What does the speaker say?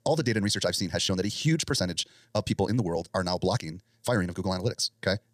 all the data and research I've seen has shown that a huge percentage of people in the world are now blocking firing of Google Analytics, okay?